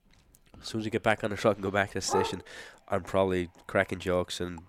soon as we get back on the truck and go back to the station, I'm probably cracking jokes, and